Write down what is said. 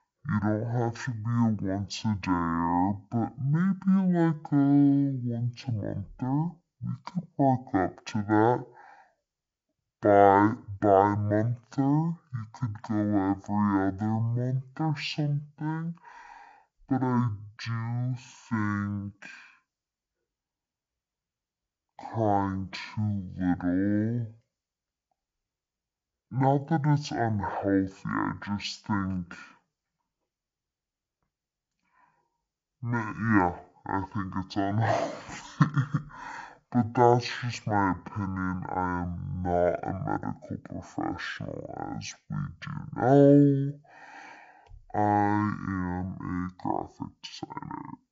You don't have to be a once a dayer, but maybe like a once a monther. We could work up to that by Bi- month or you could go every other month or something. But I do think crying too little, not that it's unhealthy, I just think, yeah, I think it's unhealthy. but that's just my opinion. I am not a medical professional, as we do know. I am a graphic designer.